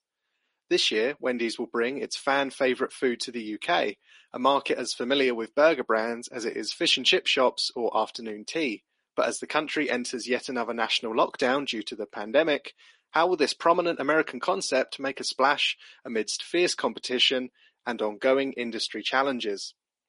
This year, Wendy's will bring its fan favourite food to the UK, a market as familiar with burger brands as it is fish and chip shops or afternoon tea. But as the country enters yet another national lockdown due to the pandemic, how will this prominent American concept make a splash amidst fierce competition and ongoing industry challenges?